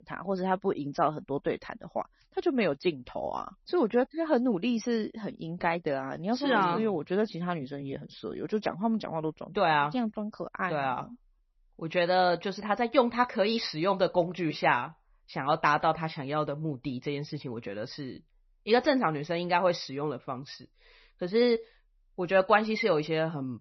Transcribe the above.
她，或者她不营造很多对谈的话，她就没有镜头啊。所以我觉得她很努力是很应该的啊。你要很所友，我觉得其他女生也很色，友，就讲话不讲话都装，对啊，这样装可爱、啊，对啊。我觉得就是他在用他可以使用的工具下，想要达到他想要的目的这件事情，我觉得是一个正常女生应该会使用的方式。可是我觉得关系是有一些很